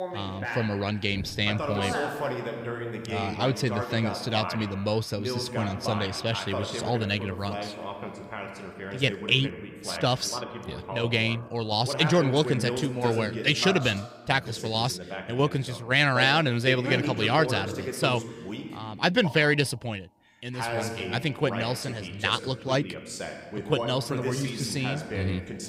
um, from a run game standpoint. Uh, I would say the thing that stood out to me the most that was disappointing on Sunday, especially was just all the negative runs. He had eight stuffs, yeah, no gain or loss. And Jordan Wilkins had two more where they should have been tackles for loss, and Wilkins just ran around and was able to get a couple yards out of it. So, um, I've been very disappointed in this run game. I think Quentin Nelson has not looked like the Quentin Nelson that we're used to seeing. Mm-hmm.